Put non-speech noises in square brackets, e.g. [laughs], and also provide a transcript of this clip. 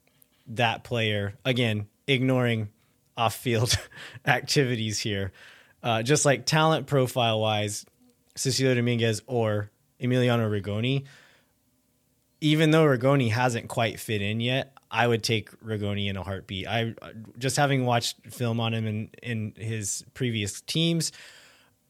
that player again, ignoring off field [laughs] activities here, uh, just like talent profile wise. Cecilio Dominguez or Emiliano Rigoni. Even though Rigoni hasn't quite fit in yet, I would take Rigoni in a heartbeat. I just having watched film on him and in, in his previous teams,